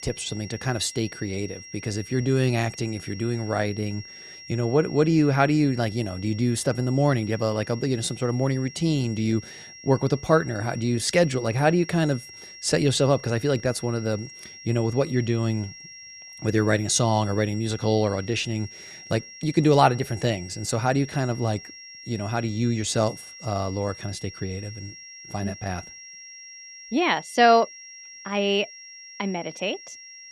tips or something to kind of stay creative? Because if you're doing acting, if you're doing writing, you know, what, what do you, how do you like, you know, do you do stuff in the morning? Do you have a, like a, you know, some sort of morning routine? Do you work with a partner? How do you schedule? Like, how do you kind of set yourself up? Cause I feel like that's one of the, you know, with what you're doing, whether you're writing a song or writing a musical or auditioning, like you can do a lot of different things. And so how do you kind of like, you know, how do you yourself, uh, Laura, kind of stay creative and find mm-hmm. that path? Yeah. So I, I meditate.